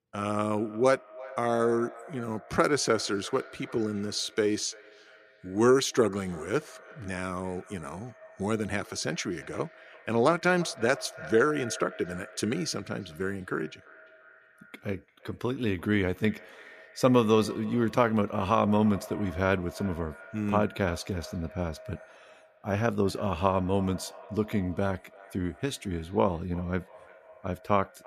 uh, what our you know predecessors, what people in this space were struggling with now, you know, more than half a century ago. And a lot of times that's very instructive and it, to me sometimes very encouraging. I completely agree. I think some of those you were talking about aha moments that we've had with some of our mm-hmm. podcast guests in the past, but I have those aha moments looking back through history as well. You know, I've I've talked